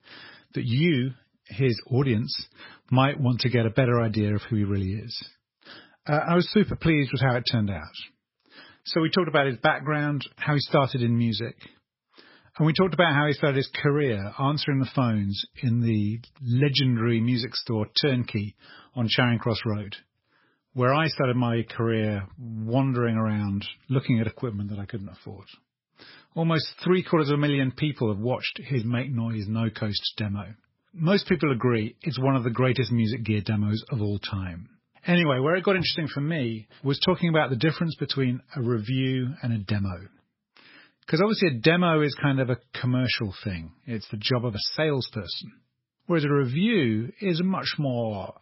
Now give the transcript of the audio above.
that you, his audience, might want to get a better idea of who he really is. Uh, I was super pleased with how it turned out. So, we talked about his background, how he started in music, and we talked about how he started his career answering the phones in the legendary music store Turnkey on Charing Cross Road, where I started my career wandering around looking at equipment that I couldn't afford. Almost three-quarters of a million people have watched his Make Noise No Coast demo. Most people agree it's one of the greatest music gear demos of all time. Anyway, where it got interesting for me was talking about the difference between a review and a demo. Because obviously a demo is kind of a commercial thing. It's the job of a salesperson. Whereas a review is much more